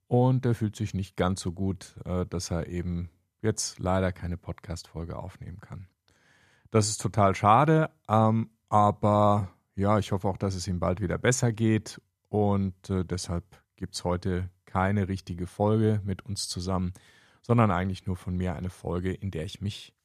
Und er fühlt sich nicht ganz so gut, dass er eben jetzt leider keine Podcast-Folge aufnehmen kann. Das ist total schade. Aber ja, ich hoffe auch, dass es ihm bald wieder besser geht. Und deshalb gibt es heute keine richtige Folge mit uns zusammen, sondern eigentlich nur von mir eine Folge, in der ich mich